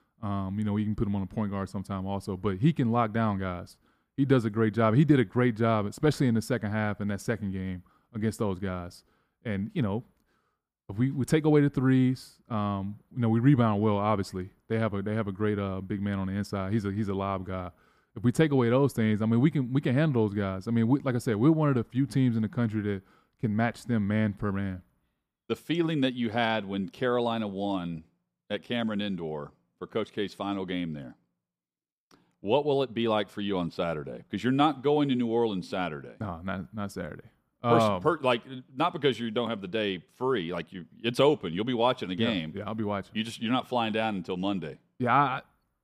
Um, you know, we can put him on a point guard sometime also. But he can lock down guys. He does a great job. He did a great job, especially in the second half in that second game against those guys. And you know. If we, we take away the threes, um, you know, we rebound well, obviously. They have a, they have a great uh, big man on the inside. He's a, he's a lob guy. If we take away those things, I mean, we can, we can handle those guys. I mean, we, like I said, we're one of the few teams in the country that can match them man for man. The feeling that you had when Carolina won at Cameron Indoor for Coach K's final game there, what will it be like for you on Saturday? Because you're not going to New Orleans Saturday. No, not, not Saturday. Um, First, per like not because you don't have the day free like you it's open you'll be watching the yeah, game yeah i'll be watching you just you're not flying down until monday yeah i,